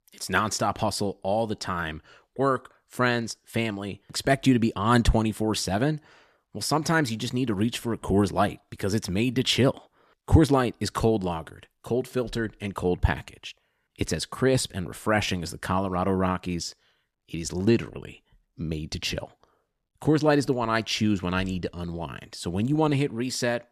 It's nonstop hustle all the time. Work, friends, family, expect you to be on 24 7. Well, sometimes you just need to reach for a Coors Light because it's made to chill. Coors Light is cold lagered, cold filtered, and cold packaged. It's as crisp and refreshing as the Colorado Rockies. It is literally made to chill. Coors Light is the one I choose when I need to unwind. So when you want to hit reset,